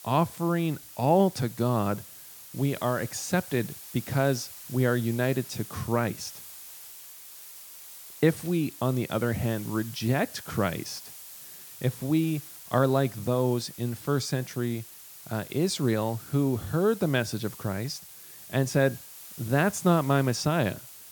offering all to God, we are accepted because we are united to Christ. If we, on the other hand, reject Christ, if we are like those in first century uh, Israel who heard the message of Christ and said, That's not my Messiah.